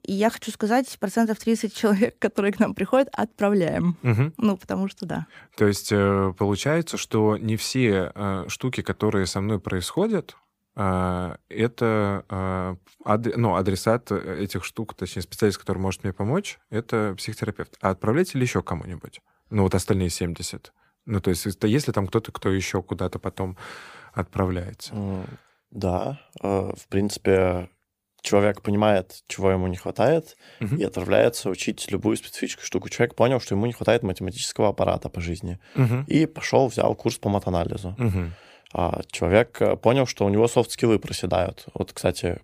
И я хочу сказать, процентов 30 человек, которые к нам приходят, отправляем. Uh-huh. Ну, потому что да. То есть получается, что не все штуки, которые со мной происходят, это адресат этих штук, точнее, специалист, который может мне помочь, это психотерапевт. А отправлять или еще кому-нибудь? Ну вот остальные 70. Ну, то есть это если там кто-то, кто еще куда-то потом отправляется. Mm, да. В принципе, человек понимает, чего ему не хватает, mm-hmm. и отправляется учить любую специфическую штуку. Человек понял, что ему не хватает математического аппарата по жизни. Mm-hmm. И пошел, взял курс по матанализу. Mm-hmm. Человек понял, что у него софт-скиллы проседают. Вот, кстати,